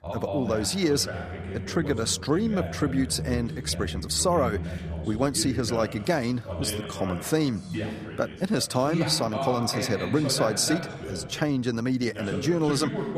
over all those years it triggered a stream of tributes and expressions of sorrow we won't see his like again was the common theme but in his time simon collins has had a ringside seat as change in the media and in journalism